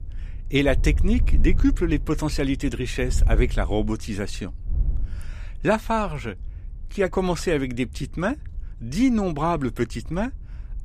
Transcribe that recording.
Et la technique décuple les potentialités de richesse avec la robotisation. La farge, qui a commencé avec des petites mains, d'innombrables petites mains,